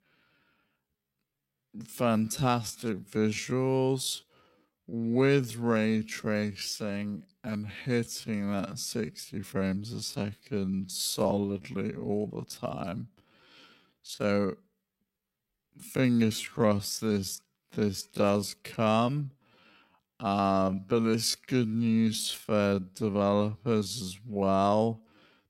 fantastic visuals with ray tracing and hitting that 60 frames a second solidly all the time. So, fingers crossed this this does come. Uh, but it's good news for developers as well.